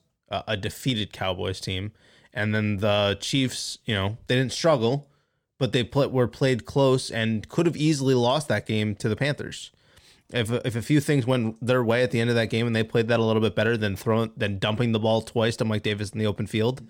uh, a defeated cowboys team and then the chiefs you know they didn't struggle but they put play, were played close and could have easily lost that game to the panthers if if a few things went their way at the end of that game and they played that a little bit better than throwing than dumping the ball twice to Mike Davis in the open field,